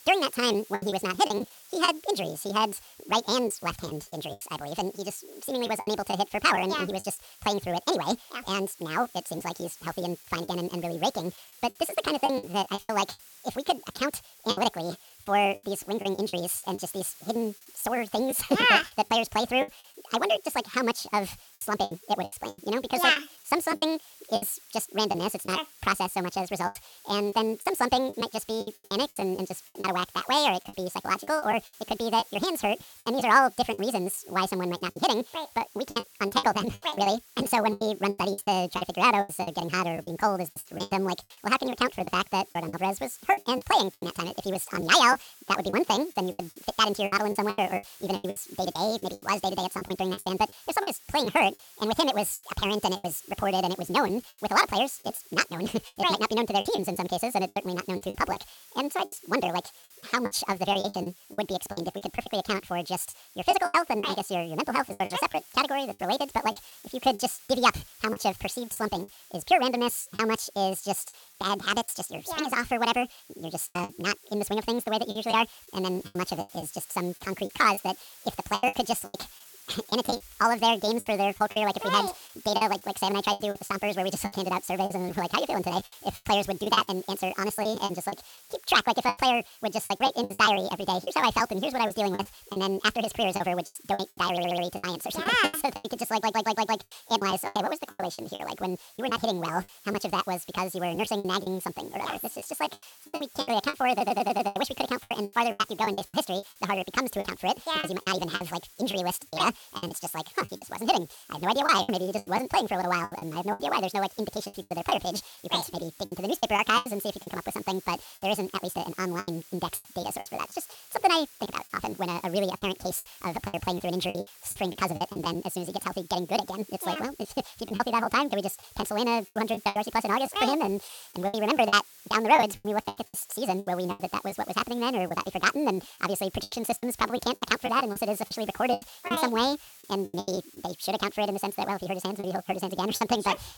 during that time when he was not hitting, he had injuries. He had right and left hand injuries, I believe. And he just seemingly was unable to hit for power. And, yeah. and he was just playing through it anyway. Yeah. And now it seems like he's healthy and fine again and, and really raking. But this is the kind of thing that I feel like if we could account analytically for these lingering injuries and just these hidden. Sore things yeah. that, that players play through. I wonder just like how much of slumping it would explain, you know, because yeah. like, some slumping is just randomness, it's not sure. process so much as result. And then some slumping might just be mechanics and, and just getting out of whack that way, or it could be psychological, or it could be that your hands hurt. And these are all different reasons why someone might not be hitting, right. but we can't untangle them right. really. And so, when we run studies to try to figure out, oh, is uh, getting hot or being cold, is this random? Like, well, how can you account for the fact that Jordan Alvarez was hurt and playing during that time? If he was on the IL, that would be one thing. Then you could fit that into your model in some way. Or, or even if he was day to day, maybe he was day to day at some point during that span. But if someone is playing hurt, and with him it was apparent and it was reported and it was known with a lot of players it's not known it right. might not be known to their teams in some cases and it's certainly not known to the public and so i just wonder like how much of the variation would be explained if we could perfectly account for just your physical health and right. i guess your your mental health is sort of sure. a separate category that's related but like if you could just divvy up how much of perceived slumping is pure randomness? How much is just bad habits? Just your swing yeah. is off or whatever. You're just uh, not in the swing of things the way that you usually are. And then how much of it is just some concrete cause that if the player could just like annotate all of their games for their whole career like if right. we had data like like Sam and I tried to do with the stompers where we just like handed out surveys and were like how are you feeling today if players would do that and answer honestly and just like keep track like if a player would just like write in his diary every day here's how i felt and here's what i was dealing with and then after his career is over would just donate the diary to science or something yeah. so that we could just like analyze okay what was the correlation here like when you were not hitting well how much of that was because you were nursing a nagging something or other yes. it's just like something we can't really account for that i wish we could account for and the farther back you go in baseball history the harder it becomes to account for it yeah. because you might not even even have like injury list data. Right. And then it's just like, huh, he just wasn't hitting. I have no idea why. Or maybe he just wasn't playing for a little while. And I have no idea why. There's no like indication if you go to their player page. You right. could maybe dig into the newspaper archives and see if you can come up with something. But there isn't at least a, an online indexed data source for that. It's just something I. Think about often when a, a really apparent case of a player playing through an injury, suffering because of it, and then as soon as he gets healthy getting good again. It's yeah. like, well, if if he'd been healthy that whole time, could we just pencil in a two hundred WRC plus in August right. for him? And and will we remember that down the roads, when we look back at this season, will we know that that was what was happening then, or will that be forgotten? And obviously, projection systems probably can't account for that unless it is officially recorded right. in some way. And maybe they should account for it in the sense that, well, if he hurt his hands, maybe he'll hurt his hands again or something. Sure. But